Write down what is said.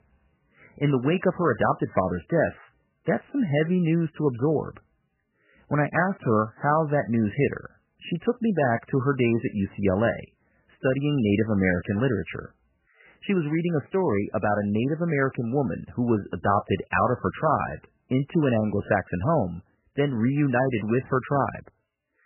In the wake of her adopted father's death, that's some heavy news to absorb. When I asked her how that news hit her, she took me back to her days at UCLA, studying Native American literature. She was reading a story about a Native American woman who was adopted out of her tribe into an Anglo Saxon home, then reunited with her tribe.